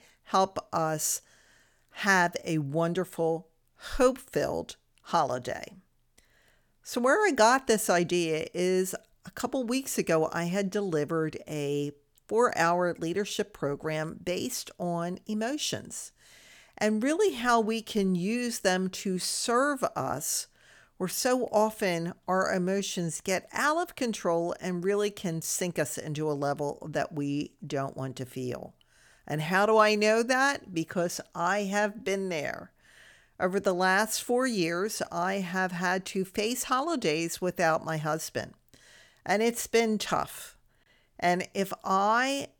help us have a wonderful, hope filled holiday. So, where I got this idea is a couple weeks ago, I had delivered a four hour leadership program based on emotions and really how we can use them to serve us. Where so often our emotions get out of control and really can sink us into a level that we don't want to feel. And how do I know that? Because I have been there. Over the last four years, I have had to face holidays without my husband, and it's been tough. And if I